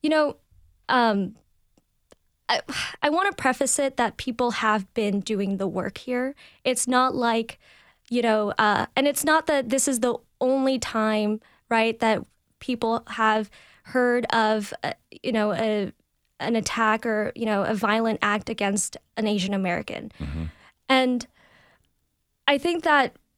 you know um, I, I want to preface it that people have been doing the work here it's not like you know uh, and it's not that this is the only time right that people have heard of uh, you know a an attack or you know a violent act against an asian american mm-hmm. and i think that